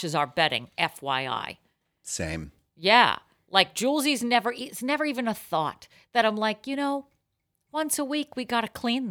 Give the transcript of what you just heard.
our bedding. FYI. Same. Yeah, like Julesy's never. It's never even a thought that I'm like, you know, once a week we got to clean